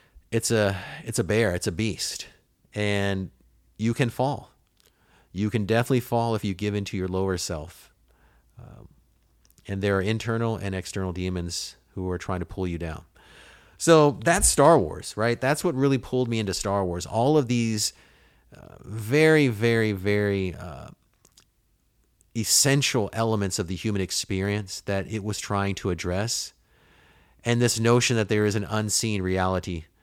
it's a it's a bear. It's a beast, and you can fall. You can definitely fall if you give in to your lower self, um, and there are internal and external demons who are trying to pull you down. So that's Star Wars, right? That's what really pulled me into Star Wars. All of these uh, very, very, very. Uh, essential elements of the human experience that it was trying to address and this notion that there is an unseen reality